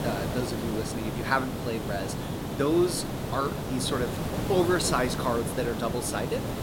those of you listening, if you haven't played Res, those are these sort of oversized cards that are double sided.